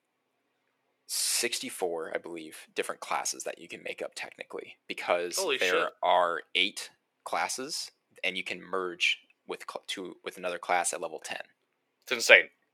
sixty-four, I believe, different classes that you can make up technically, because Holy there shit. are eight classes, and you can merge. With cl- to with another class at level ten, it's insane.